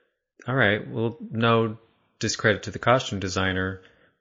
all right, well, no discredit to the costume designer,